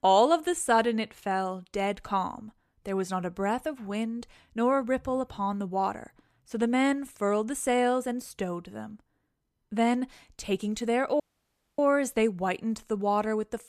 all of the sudden, it fell dead calm. There was not a breath of wind nor a ripple upon the water. So, the men furled the sails and stowed them. Then, taking to their oars, they whitened the water with the